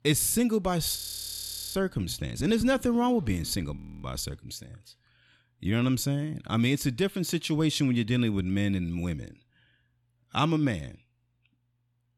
It's single by circumstance. And there's nothing wrong with being single by circumstance. You know what I'm saying? I mean, it's a different situation when you're dealing with men and women. I'm a man.